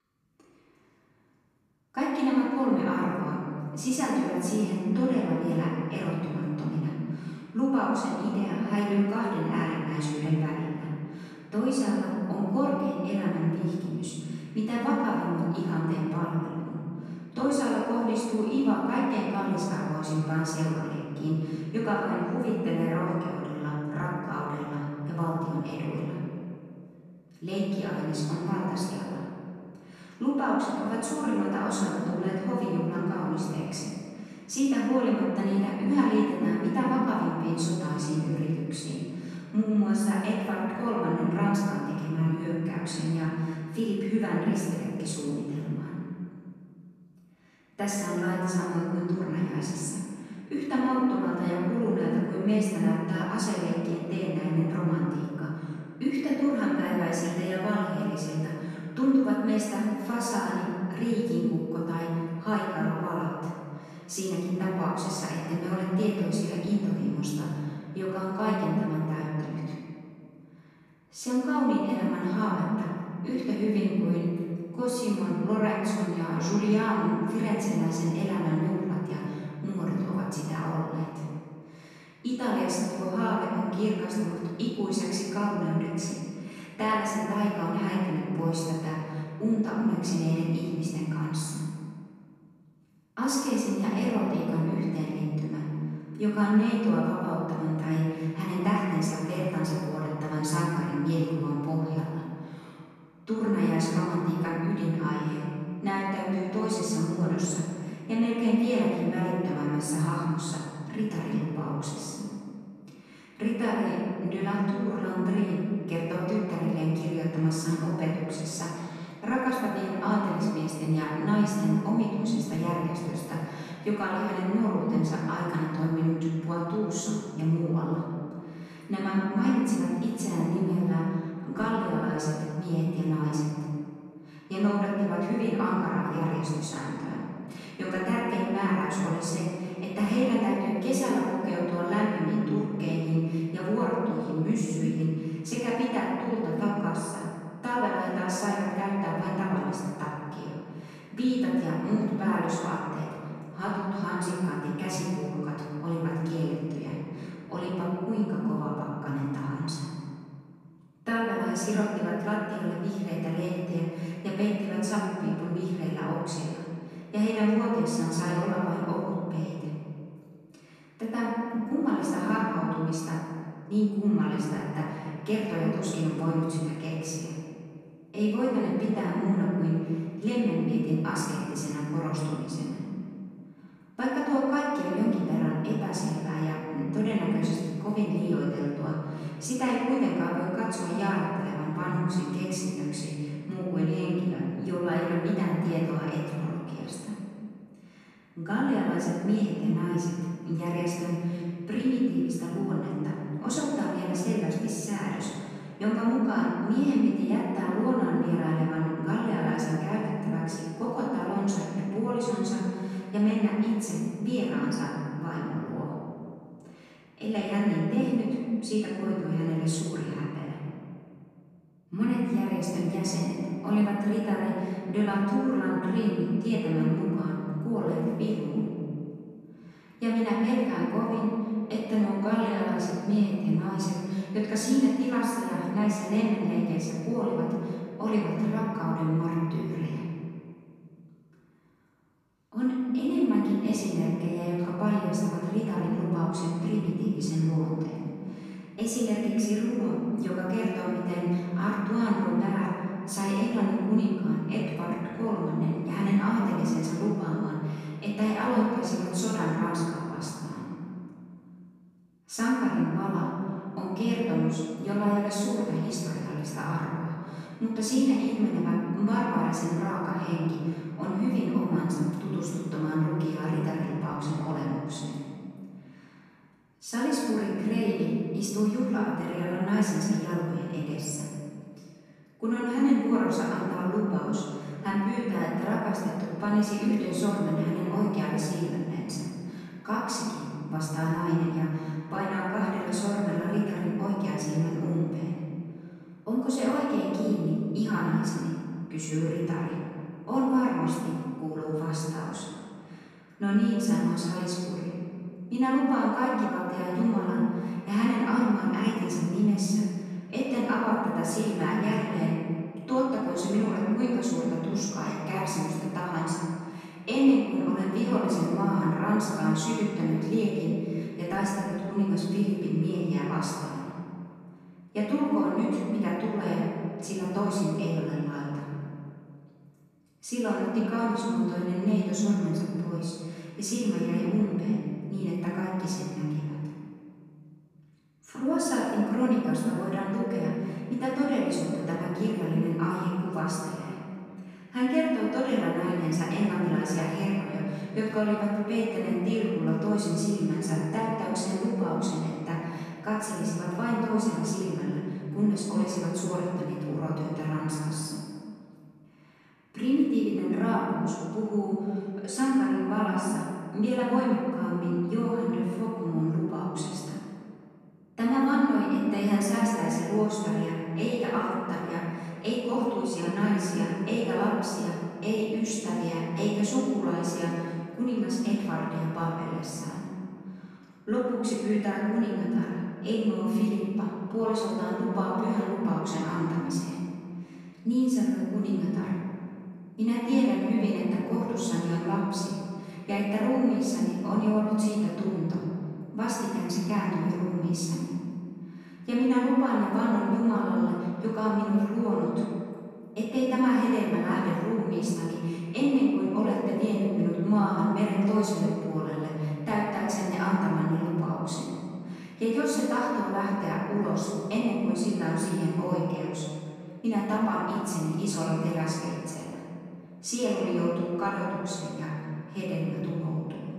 Kaikki nämä kolme arvoa sisältyvät siihen todella vielä erottumattomina, Lupauksen idea häilyy kahden äärimmäisyyden välillä. Toisaalla on korkein elämän vihkimys, mitä vakavimman ihanteen palveluun. Toisaalla kohdistuu IVA kaikkein kallisarvoisimpaan seuraleikkiin, joka vain huvittelee rohkeudella, rakkaudella ja valtion eduilla. Leikkiaines on valtasialla. Lupaukset ovat suurimmalta osalta tulleet hovijuhlan kaunisteeksi. Siitä huolimatta niitä yhä liitetään mitä vakavimpiin sotaisiin yrityksiin, muun muassa Edward Kolmannen Ranskaan tekemään hyökkäykseen ja Philip Hyvän ristiretkisuunnitelmaan. Tässä on laita samoin kuin turnajaisissa. Yhtä mauttomalta ja kuluneelta kuin meistä näyttää aseleikkien teennäinen romantiikka. Yhtä turhanpäiväisiltä ja valheellisilta tuntuvat meistä fasaani, riikinkukko tai haikaravalat siinäkin tapauksessa, että me ole tietoisia intohimosta, joka on kaiken tämän täyttänyt. Se on kauniin elämän haavetta yhtä hyvin kuin Cosimon, Lorenzon ja Julianon firenzeläisen elämän juhlat ja muodot ovat sitä olleet. Italiassa tuo haave on kirkastunut ikuiseksi kauneudeksi. Täällä sen taika on häipynyt pois tätä unta uneksineiden ihmisten kanssa. Askeisin ja erotiikan yhteenliittymä, joka on neitoa vapauttavan tai hänen tähtensä vertansa vuodattavan sankarin mielikuvan pohjalla. Turnajaisromantiikan ydinaihe näyttäytyy toisessa muodossa ja melkein vieläkin välittömämmässä hahmossa Ritari-lupauksessa. Ritarin lupauksessa ritari De la Tour Landry kertoo tyttärilleen kirjoittamassaan opetuksessa rakastavien aatelismiesten ja naisten omituisesta järjestöstä, joka oli hänen nuoruutensa aikana toiminut Puatuussa ja muualla. Nämä mainitsivat itseään nimellä gallialaiset miehet ja naiset ja noudattivat hyvin ankaraa järjestösääntöä jonka tärkein määräys oli se, että heidän täytyy kesällä pukeutua lämpimiin turkkeihin ja vuorattuihin myssyihin sekä pitää tulta takassa. Talvella he taas saivat käyttää vain tavallista takkia. Viitat ja muut päällysvaatteet, hatut, hansikkaat ja käsipuuhkat olivat kiellettyjä. Olipa kuinka kova pakkanen tahansa. Talvella he sirottivat lattialle vihreitä lehtiä ja peittivät savupiipun vihreillä oksilla, ja heidän vuoteessaan sai olla vain ohut peite. Tätä kummallista harhautumista, niin kummallista, että kertoja tuskin on voinut sitä keksiä, ei voitane pitää muuna kuin lemmenvietin askeettisena korostumisena – vaikka tuo kaikki on jonkin verran epäselvää ja todennäköisesti kovin liioiteltua, sitä ei kuitenkaan voi katsoa jaarittelevan vanhuksen keksinnöksi muu kuin henkilö, jolla ei ole mitään tietoa etnologiasta. Gallialaiset miehet ja naiset järjestön Primitiivistä luonnetta osoittaa vielä selvästi säädös, jonka mukaan miehen piti jättää luonaan vierailevan gallialaisen käytettäväksi koko talonsa ja puolisonsa ja mennä itse vieraansa vaimon luo. Ellei hän niin tehnyt, siitä koitui hänelle suuri häpeä. Monet järjestön jäsenet olivat ritari de la Tourlandrin tietämän mukaan kuolleet viluun. Ja minä pelkään kovin, että nuo gallealaiset miehet ja naiset, jotka siinä tilassa ja näissä lemmenleikeissä kuolivat, olivat rakkauden marttyyrejä. On enemmänkin esimerkkejä, jotka paljastavat ritarin lupauksen primitiivisen luonteen. Esimerkiksi runo, joka kertoo, miten Artois Robert sai Englannin kuninkaan Edward III ja hänen aatelisensa lupaamaan, että he aloittaisivat sodan Ranskaa vastaan. Sankarin vala on kertomus, jolla ei ole suurta historiallista arvoa, mutta siinä ilmenevä barbaarisen raaka henki on hyvin omansa tutustuttamaan lukijaa ritarilupauksen olemukseen. Salispurin kreivi istuu juhlaaterialla naisensa jalkojen edessä. Kun on hänen vuoronsa antaa lupaus, hän pyytää, että rakastettu panisi yhden sormen hänen oikealle silmälleensä. Kaksikin, vastaa nainen ja painaa kahdella sormella ritarin oikean silmän umpeen. Onko se oikein kiinni, ihanaiseni, kysyy ritari. On varmasti, kuuluu vastaus. No niin, sanoo Salispuri, minä lupaan kaikkivaltia Jumalan ja hänen armaan äitinsä nimessä, etten avaa tätä silmää jälleen. Tuottakoon se minulle kuinka suurta tuskaa ja kärsimystä tahansa, ennen kuin olen vihollisen maahan Ranskaan sytyttänyt liekin ja taistellut kuningas Filipin miehiä vastaan. Ja tulkoon nyt, mitä tulee, sillä toisin ei ole laita. Silloin otti kaunismuotoinen neito sormensa pois ja silmä jäi umpeen, niin että kaikki sen näkivät. Froissartin kronikasta voidaan lukea, mitä todellisuutta tämä kirjallinen aihe kuvastelee. Hän kertoo todella nähneensä englantilaisia herroja, jotka olivat peittäneet tilkulla toisen silmänsä täyttäyksen lupauksen, että katselisivat vain toisella silmällä, kunnes olisivat suorittaneet urotöitä Ranskassa. Primitiivinen raakuus puhuu sankarin valassa vielä voimakkaammin Johan de Fokmuun lupauksesta. Tämä vannoi, ettei hän säästäisi luostaria, eikä alttaria, ei kohtuisia naisia, eikä lapsia, ei ystäviä, eikä sukulaisia kuningas Edwardia palvellessaan. Lopuksi pyytää kuningatar, Engo Filippa, puolisoltaan lupaa pyhän lupauksen antamiseen. Niin sanoi kuningatar, minä tiedän hyvin, että kohdussani on lapsi ja että ruumiissani on jo ollut siitä tunto. Vastikään se kääntyi ruumiissani. Ja minä lupaan ja vannon Jumalalle, joka on minut luonut, ettei tämä hedelmä lähde ruumiistani ennen kuin olette vienyt minut maahan meren toiselle puolelle, täyttääksenne antamanne lupauksen. Ja jos se tahtoo lähteä ulos ennen kuin sillä on siihen oikeus, minä tapan itseni isolla teräsveitsellä sieluni joutuu kadotukseen ja hedelmä tuhoutuu.